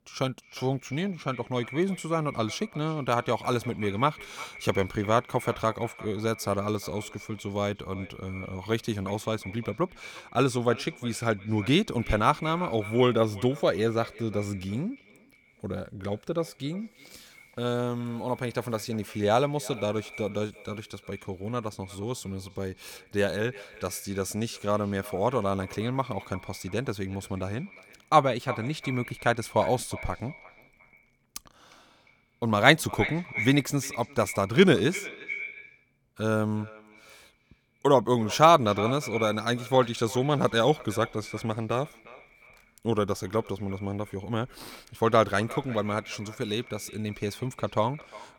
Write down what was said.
scheint zu funktionieren, scheint auch neu gewesen zu sein und alles schick. Ne? Und er hat ja auch alles mit mir gemacht. Ich habe ja einen Privatkaufvertrag aufgesetzt, hatte alles ausgefüllt soweit und äh, auch richtig und Ausweis und blablabla. Alles soweit schick, wie es halt nur geht und per Nachname, obwohl das doof war. Er sagte, das ging oder glaubte, das ging. Ähm, unabhängig davon, dass ich in die Filiale musste, dadurch, da, dadurch, dass bei Corona das noch so ist, zumindest bei DHL, dass die das nicht gerade mehr vor Ort oder an Klingeln machen, auch kein Postident, deswegen muss man da hin. Aber ich hatte nicht die Möglichkeit, es vorauszupacken auszupacken. Und mal reinzugucken. Wenigstens, ob das da drin ist. Ähm, oder ob irgendein Schaden da drin ist. Oder in, eigentlich wollte ich das so machen. Hat er auch gesagt, dass ich das machen darf. Oder dass er glaubt, dass man das machen darf, wie auch immer. Ich wollte halt reingucken, weil man hatte schon so viel erlebt, dass in dem PS5-Karton,